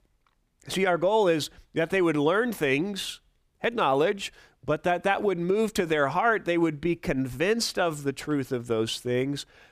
See, our goal is that they would learn things, head knowledge, but that that would move to their heart. They would be convinced of the truth of those things,